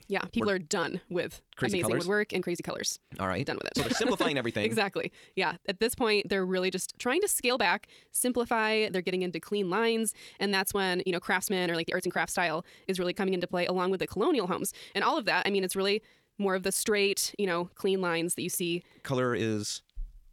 yeah people We're are done with crazy amazing colors. woodwork in crazy colors all right. Done with it. So they're simplifying everything. exactly. Yeah. At this point, they're really just trying to scale back, simplify. They're getting into clean lines. And that's when, you know, craftsmen or like the arts and crafts style is really coming into play along with the colonial homes. And all of that, I mean, it's really more of the straight, you know, clean lines that you see. Color is.